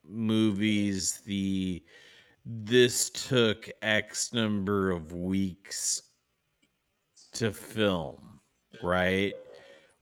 movies, the this took X number of weeks to film, right?